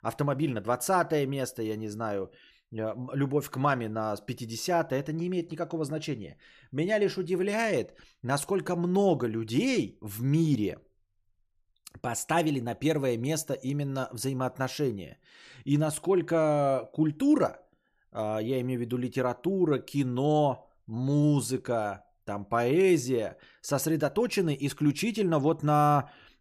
автомобиль на двадцатое место, я не знаю. Любовь к маме на 50-е это не имеет никакого значения. Меня лишь удивляет, насколько много людей в мире поставили на первое место именно взаимоотношения, и насколько культура, я имею в виду литература, кино, музыка, там поэзия, сосредоточены исключительно вот на